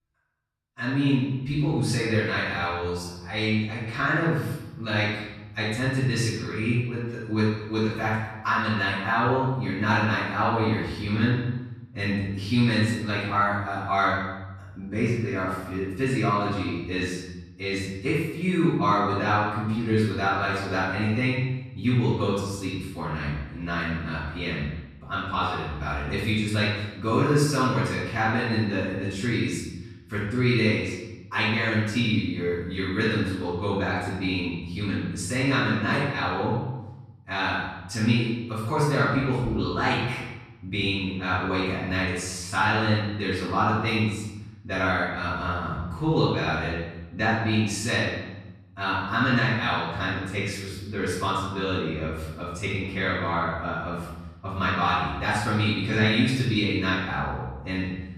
I mean, people who say they're night owls, I, I, kind of like, I tend to disagree with, with, with the fact that I'm a night owl. You're not a night owl. Or you're human, and humans like our, uh, our, basically our physiology is, is if you are without computers, without lights, without anything, you will go to sleep before nine, nine uh, p.m. I'm positive about it. If you just like go to somewhere to a cabin in the, in the trees. For three days, I guarantee you your your rhythms will go back to being human. Saying I'm a night owl, uh, to me, of course, there are people who like being uh, awake at night. It's silent. There's a lot of things that are uh, uh-huh, cool about it. That being said, uh, I'm a night owl. Kind of takes res- the responsibility of of taking care of our uh, of of my body, that's for me because I used to be a night owl, and